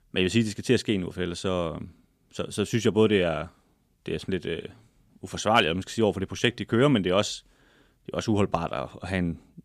men jeg vil sige, at det skal til at ske nu, for ellers så, så, så, så synes jeg både, at det er, det er sådan lidt øh, uforsvarligt at sige over for det projekt, de kører, men det er, også, det er også uholdbart at have en